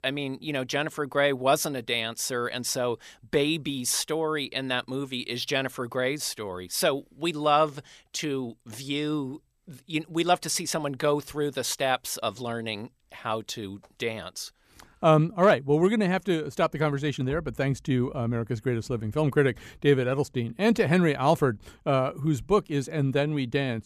i mean you know jennifer gray wasn't a dancer and so baby's story in that movie is jennifer gray's story so we love to view you know, we love to see someone go through the steps of learning how to dance um, all right, well, we're going to have to stop the conversation there, but thanks to uh, america's greatest living film critic, david edelstein, and to henry alford, uh, whose book is and then we